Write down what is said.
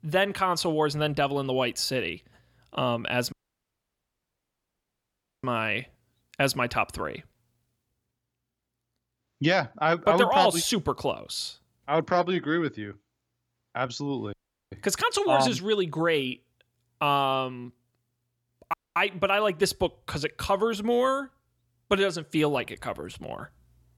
then console wars and then devil in the white city, um as my as my top three. Yeah, I, but I they're would all probably, super close. I would probably agree with you, absolutely. Because console wars um, is really great um i but i like this book because it covers more but it doesn't feel like it covers more